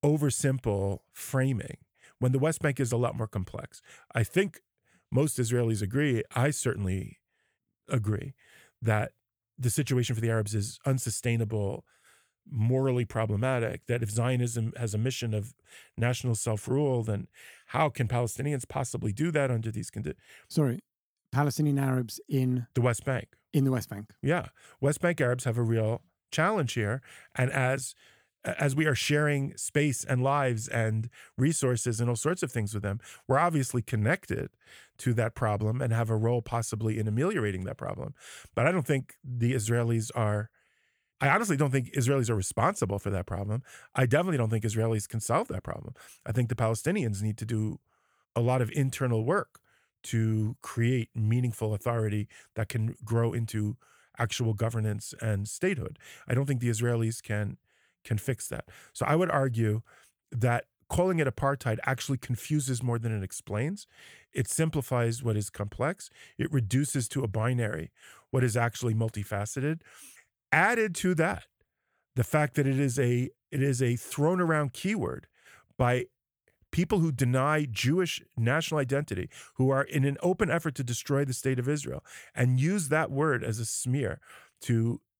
oversimple framing when the West Bank is a lot more complex, I think. Most Israelis agree, I certainly agree, that the situation for the Arabs is unsustainable, morally problematic. That if Zionism has a mission of national self rule, then how can Palestinians possibly do that under these conditions? Sorry, Palestinian Arabs in the West Bank. In the West Bank. Yeah. West Bank Arabs have a real challenge here. And as as we are sharing space and lives and resources and all sorts of things with them, we're obviously connected to that problem and have a role possibly in ameliorating that problem. But I don't think the Israelis are, I honestly don't think Israelis are responsible for that problem. I definitely don't think Israelis can solve that problem. I think the Palestinians need to do a lot of internal work to create meaningful authority that can grow into actual governance and statehood. I don't think the Israelis can can fix that. So I would argue that calling it apartheid actually confuses more than it explains. It simplifies what is complex. It reduces to a binary what is actually multifaceted. Added to that, the fact that it is a it is a thrown around keyword by people who deny Jewish national identity, who are in an open effort to destroy the state of Israel and use that word as a smear to